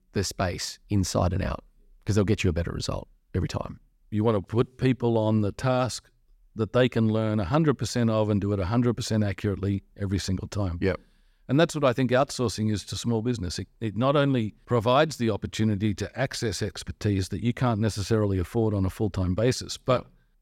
the space inside and out, because they'll get you a better result every time. You want to put people on the task that they can learn 100% of and do it 100% accurately every single time. Yeah. And that's what I think outsourcing is to small business. It, it not only provides the opportunity to access expertise that you can't necessarily afford on a full-time basis, but